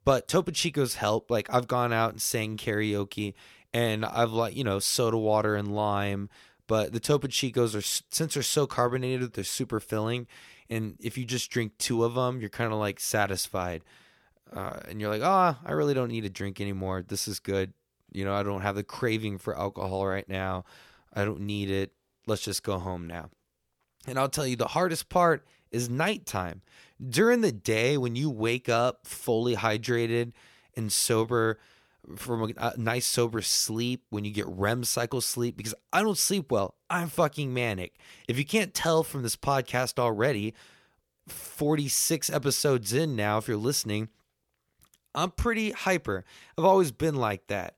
but topa chico's help like i've gone out and sang karaoke and i've like you know soda water and lime but the topa chicos are since they're so carbonated they're super filling and if you just drink two of them you're kind of like satisfied uh, and you're like ah oh, i really don't need a drink anymore this is good you know i don't have the craving for alcohol right now i don't need it let's just go home now and i'll tell you the hardest part is nighttime. During the day when you wake up fully hydrated and sober from a nice sober sleep when you get REM cycle sleep because I don't sleep well. I'm fucking manic. If you can't tell from this podcast already 46 episodes in now if you're listening, I'm pretty hyper. I've always been like that.